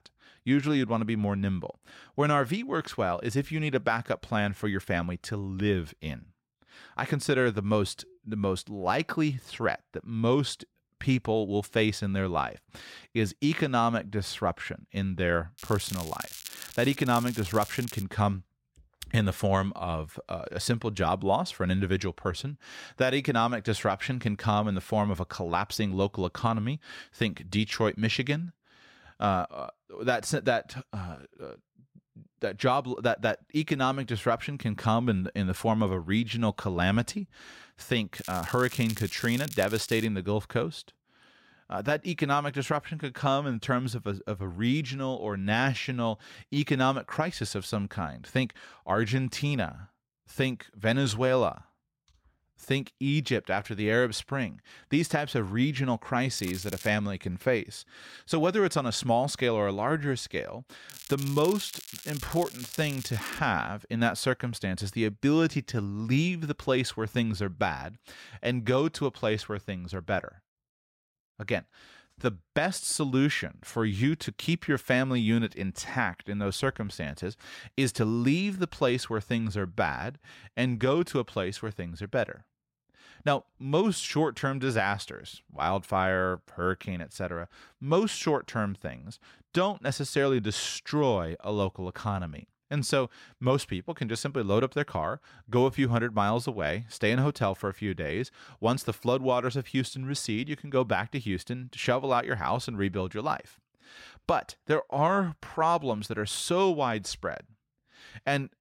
usually you'd want to be more nimble where an rv works well is if you need a backup plan for your family to live in i consider the most the most likely threat that most People will face in their life is economic disruption in their personal life. That economic disruption can come in the form of uh, a simple job loss for an individual person. That economic disruption can come in the form of a collapsing local economy. Think Detroit, Michigan. Uh, that's, that that. Uh, uh, that job, that, that economic disruption can come in in the form of a regional calamity. Think uh, Hurricane Katrina, devastating the Gulf Coast. Uh, that economic disruption could come in terms of a, of a regional or national economic crisis of some kind. Think Argentina. Think Venezuela. Think Egypt after the Arab Spring, these types of regional crises that a family can face. So, whether it's on a small scale or a larger scale, the most important thing to have in that circumstance is the ability to leave the place where things are bad and go to a place where things are better. Again, the best solution for you to keep your family unit intact in those circumstances is to leave the place where things are bad and go to a place where things are better now most short term disasters wildfire hurricane etc most short term things don't necessarily destroy a local economy and so most people can just simply load up their car go a few hundred miles away stay in a hotel for a few days once the floodwaters of houston recede you can go back to houston to shovel out your house and rebuild your life but there are problems that are so widespread and